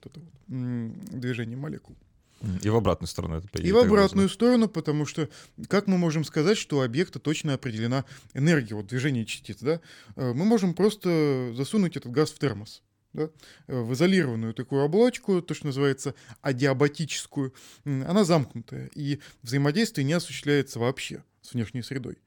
это вот движение молекул. И в обратную сторону это И в обратную развод. сторону, потому что как мы можем сказать, что у объекта точно определена энергия, вот движения частиц, да, мы можем просто засунуть этот газ в термос. Да? в изолированную такую облачку, то, что называется адиабатическую. Она замкнутая, и взаимодействие не осуществляется вообще с внешней средой.